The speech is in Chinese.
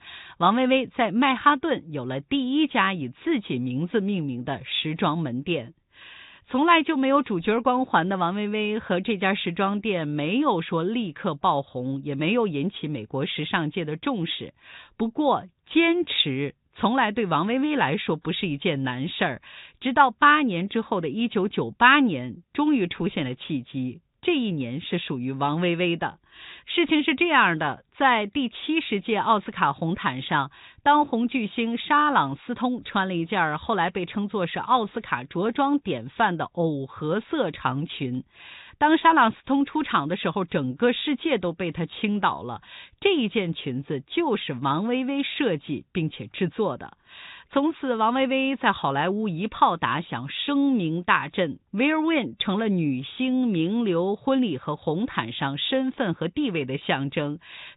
。王薇薇在曼哈顿有了第一家以自己名字命名的时装门店。从来就没有主角光环的王薇薇和这家时装店，没有说立刻爆红，也没有引起美国时尚界的重视。不过，坚持从来对王薇薇来说不是一件难事儿。直到八年之后的1998年，终于出现了契机。这一年是属于王薇薇的。事情是这样的，在第七十届奥斯卡红毯上，当红巨星莎朗斯通穿了一件后来被称作是奥斯卡着装典范的藕荷色长裙。当莎朗斯通出场的时候，整个世界都被他倾倒了。这一件裙子就是王薇薇设计并且制作的。从此，王薇薇在好莱坞一炮打响，声名大振。v i v i n n 成了女星、名流婚礼和红毯上身份和。和地位的象征